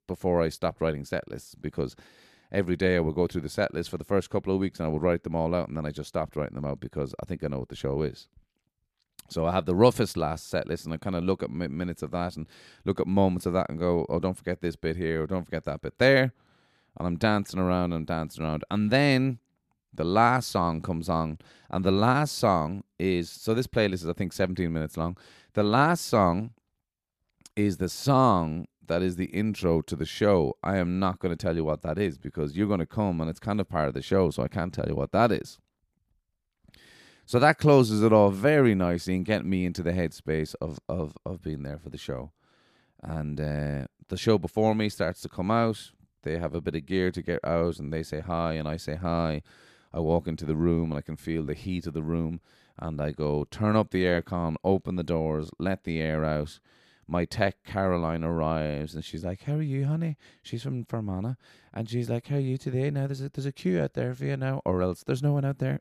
before I stopped writing set lists. Because every day I would go through the set list for the first couple of weeks and I would write them all out. And then I just stopped writing them out because I think I know what the show is. So, I have the roughest last set list, and I kind of look at minutes of that and look at moments of that and go, Oh, don't forget this bit here, or don't forget that bit there. And I'm dancing around and dancing around. And then the last song comes on. And the last song is so, this playlist is, I think, 17 minutes long. The last song is the song that is the intro to the show. I am not going to tell you what that is because you're going to come and it's kind of part of the show. So, I can't tell you what that is so that closes it all very nicely and get me into the headspace of, of, of being there for the show and uh, the show before me starts to come out they have a bit of gear to get out and they say hi and i say hi i walk into the room and i can feel the heat of the room and i go turn up the aircon open the doors let the air out my tech Caroline arrives and she's like, How are you, honey? She's from Fermanagh. And she's like, How are you today? Now there's a there's a queue out there for you now, or else there's no one out there.